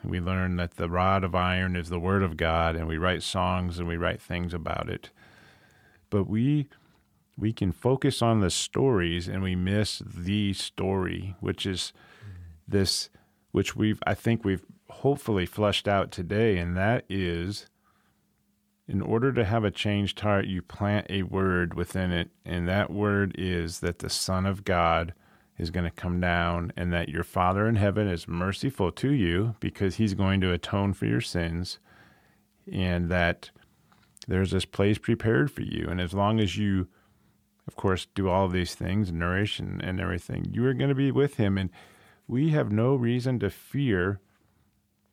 we learn that the rod of iron is the word of god and we write songs and we write things about it but we we can focus on the stories and we miss the story which is mm-hmm. this which we've I think we've hopefully flushed out today and that is in order to have a changed heart you plant a word within it and that word is that the son of god is going to come down and that your father in heaven is merciful to you because he's going to atone for your sins and that there's this place prepared for you and as long as you of course do all of these things nourish and, and everything you are going to be with him and we have no reason to fear